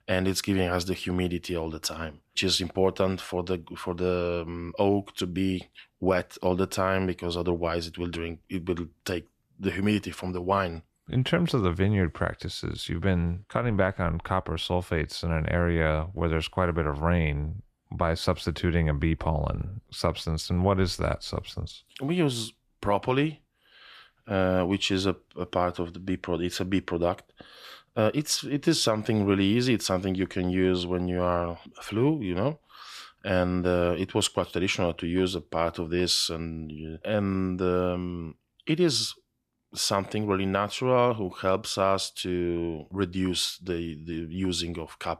and it's giving us the humidity all the time which is important for the for the oak to be wet all the time because otherwise it will drink it will take the humidity from the wine. In terms of the vineyard practices you've been cutting back on copper sulfates in an area where there's quite a bit of rain by substituting a bee pollen substance and what is that substance we use properly uh, which is a, a part of the bee product it's a bee product uh, it's it is something really easy it's something you can use when you are flu you know and uh, it was quite traditional to use a part of this and and um, it is something really natural who helps us to reduce the the using of